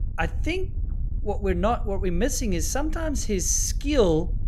I think what we're not, what we're missing is sometimes his skill